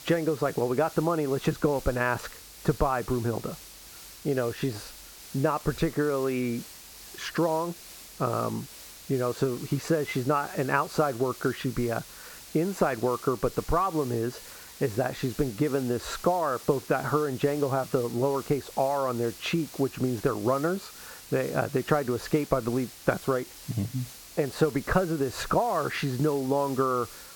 Django's like, Well, we got the money. Let's just go up and ask to buy Broomhilda. You know she's not particularly strong. Um, You know, so he says she's not an outside worker; she'd be a inside worker. But the problem is, is that she's been given this scar. Both that her and Django have the lowercase R on their cheek, which means they're runners. They uh, they tried to escape, I believe that's right. Mm-hmm. And so, because of this scar, she's no longer